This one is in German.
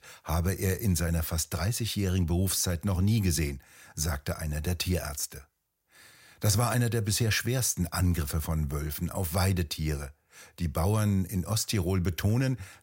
habe er in seiner fast 30-jährigen Berufszeit noch nie gesehen, sagte einer der Tierärzte. Das war einer der bisher schwersten Angriffe von Wölfen auf Weidetiere. Die Bauern in Osttirol betonen,